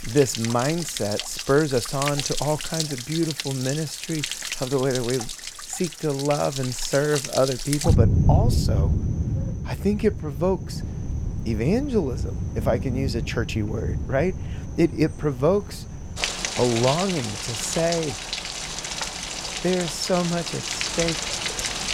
This mindset spurs us on to all kinds of beautiful ministry of the way that we seek to love and serve other people. But also, I think it provokes evangelism, if I can use a churchy word, right? It, it provokes a longing to say, there is so much at stake,